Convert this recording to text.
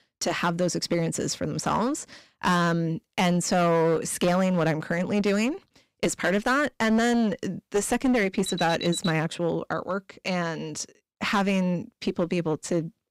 to have those experiences for themselves um, and so scaling what i'm currently doing is part of that and then the secondary piece of that is my actual artwork and having people be able to